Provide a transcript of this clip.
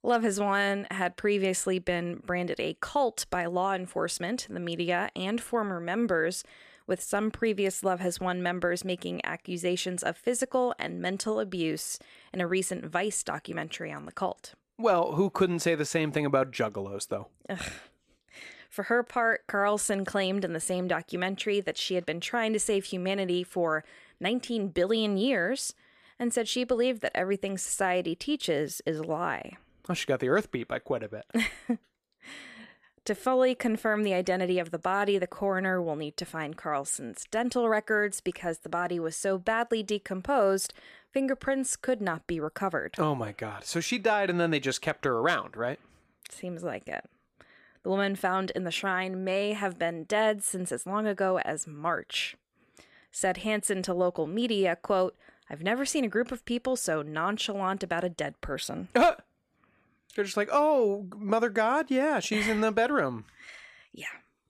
Love Has Won had previously been branded a cult by law enforcement, the media, and former members, with some previous Love Has Won members making accusations of physical and mental abuse in a recent Vice documentary on the cult. Well, who couldn't say the same thing about Juggalos, though? for her part, Carlson claimed in the same documentary that she had been trying to save humanity for 19 billion years and said she believed that everything society teaches is a lie oh well, she got the earth beat by quite a bit. to fully confirm the identity of the body the coroner will need to find carlson's dental records because the body was so badly decomposed fingerprints could not be recovered oh my god so she died and then they just kept her around right. seems like it the woman found in the shrine may have been dead since as long ago as march said hanson to local media quote i've never seen a group of people so nonchalant about a dead person. They're just like, oh, Mother God? Yeah, she's in the bedroom. Yeah.